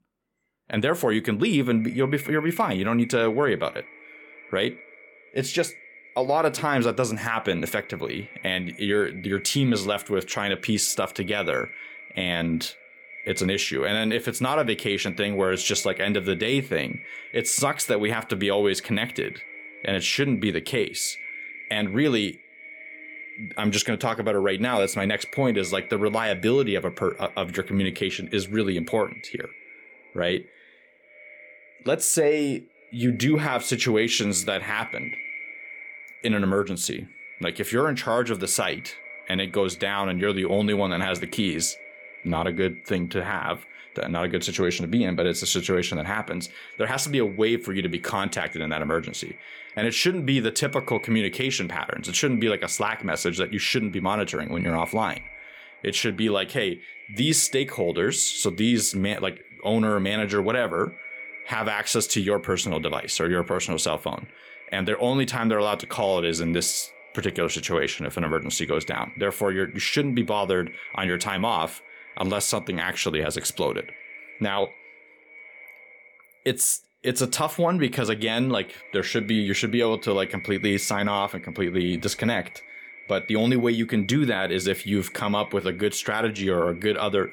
And therefore you can leave and you'll be, you'll be fine. You don't need to worry about it. Right? It's just a lot of times that doesn't happen effectively. And your, your team is left with trying to piece stuff together and it's an issue. And then if it's not a vacation thing where it's just like end of the day thing, it sucks that we have to be always connected and it shouldn't be the case. And really, I'm just going to talk about it right now. That's my next point is like the reliability of a per- of your communication is really important here, right? Let's say you do have situations that happened in an emergency. Like if you're in charge of the site and it goes down and you're the only one that has the keys, not a good thing to have. Not a good situation to be in, but it's a situation that happens. There has to be a way for you to be contacted in that emergency. And it shouldn't be the typical communication patterns. It shouldn't be like a Slack message that you shouldn't be monitoring when you're offline. It should be like, hey, these stakeholders, so these, man- like owner, manager, whatever, have access to your personal device or your personal cell phone. And their only time they're allowed to call it is in this particular situation if an emergency goes down. Therefore, you're, you shouldn't be bothered on your time off. Unless something actually has exploded. Now, it's, it's a tough one because again, like there should be, you should be able to like completely sign off and completely disconnect. But the only way you can do that is if you've come up with a good strategy or a good other,